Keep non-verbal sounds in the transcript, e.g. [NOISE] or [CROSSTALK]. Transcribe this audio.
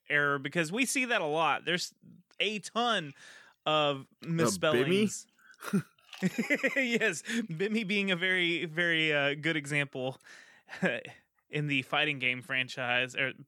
error, because we see that a lot. There's a ton of misspellings. A bimmy? [LAUGHS] [LAUGHS] yes, Bimmy being a very, very uh, good example [LAUGHS] in the fighting game franchise or